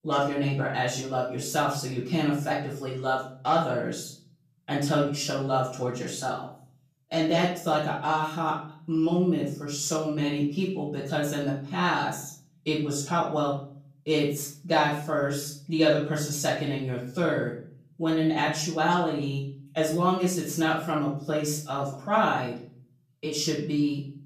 love your neighbor as you love yourself so you can't effectively love others until you show love towards yourself and that's like a aha moment for so many people because in the past it was taught well it's god first the other person second and you're third when in actuality as long as it's not from a place of pride it should be